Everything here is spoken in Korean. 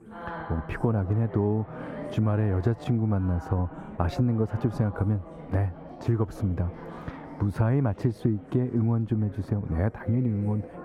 뭐, 피곤하긴 해도, 주말에 여자친구 만나서 맛있는 거 사줄 생각하면, 네, 즐겁습니다. 무사히 마칠 수 있게 응원 좀 해주세요. 네, 당연히